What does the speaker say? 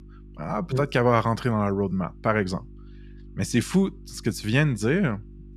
Ah, peut-être okay. qu'elle va rentrer dans la roadmap, par exemple. Mais c'est fou ce que tu viens de dire.